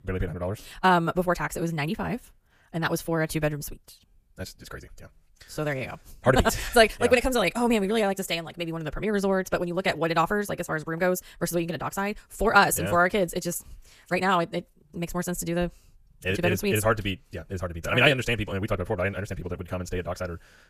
barely paid 100? Um before tax it was 95 and that was for a two bedroom suite. That's just crazy. Yeah. So there you go. Hard to beat. It's so like yeah. like when it comes to like, oh man, we really like to stay in like maybe one of the premier resorts, but when you look at what it offers like as far as room goes versus what you can get at Dockside for us yeah. and for our kids, it just Right now, it, it makes more sense to do the, the two-bedroom suites. It is hard to beat. Yeah, it is hard to beat that. I mean, I understand people, and we talked about it before, but I understand people that would come and stay at Dockside or,